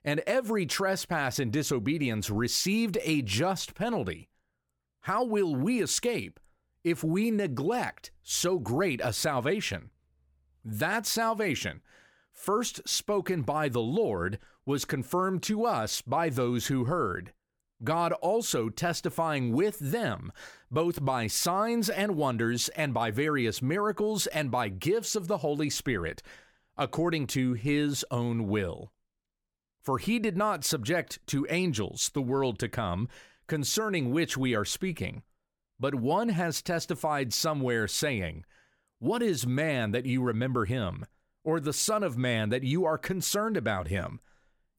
and every trespass and disobedience received a just penalty, how will we escape if we neglect so great a salvation? That salvation, first spoken by the Lord, was confirmed to us by those who heard. God also testifying with them, both by signs and wonders, and by various miracles, and by gifts of the Holy Spirit, according to his own will. For he did not subject to angels the world to come, concerning which we are speaking, but one has testified somewhere, saying, What is man that you remember him, or the Son of Man that you are concerned about him?